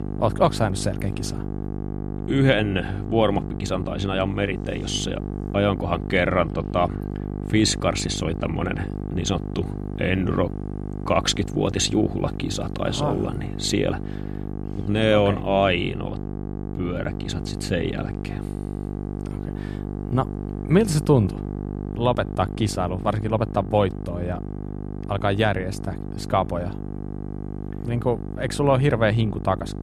Oletko sä ajanut sen jälkeen Yhden vuoromappikisan taisin ajan meriteen, jos ajankohan kerran tota Fiskarsissa oli tämmöinen niin sanottu Enrock 20-vuotisjuhlakisa taisi ah. olla, niin siellä. Mutta ne okay. on ainoat pyöräkisat sitten sen jälkeen. Okay. No, miltä se tuntuu? Lopettaa kisailu, varsinkin lopettaa voittoa ja alkaa järjestää skapoja. Niinku, eikö sulla ole hirveä hinku